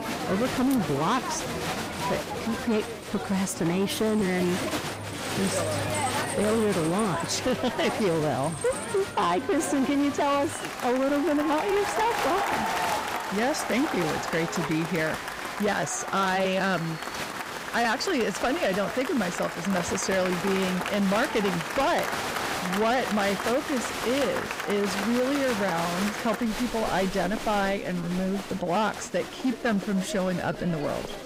overcoming blocks. That can create procrastination and just failure to launch, if you will. Hi, Kristen. Can you tell us a little bit about yourself? Welcome. Yes, thank you. It's great to be here. Yes, I. Um, I actually, it's funny. I don't think of myself as necessarily being in marketing, but what my focus is is really around helping people identify and remove the blocks that keep them from showing up in the world.